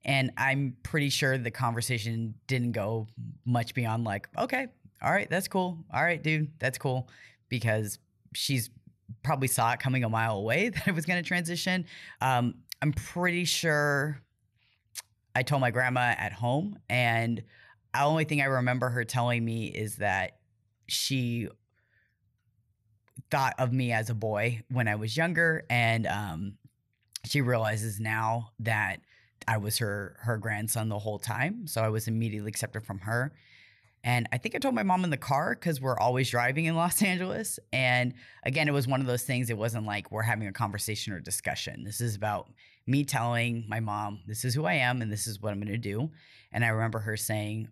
and i'm pretty sure the conversation didn't go much beyond like okay all right that's cool all right dude that's cool because she's Probably saw it coming a mile away that I was going to transition. Um, I'm pretty sure I told my grandma at home, and the only thing I remember her telling me is that she thought of me as a boy when I was younger, and um, she realizes now that I was her her grandson the whole time, so I was immediately accepted from her. And I think I told my mom in the car because we're always driving in Los Angeles. and again, it was one of those things it wasn't like we're having a conversation or a discussion. This is about me telling my mom, this is who I am and this is what I'm gonna do. And I remember her saying,